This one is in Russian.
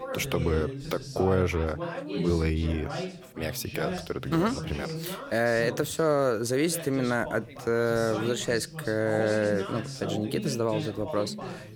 чтобы такое же было и... В Мексике, который ты говорил, например. Uh-huh. Это все зависит именно от, возвращаясь к, ну, опять же, Никита задавал этот вопрос: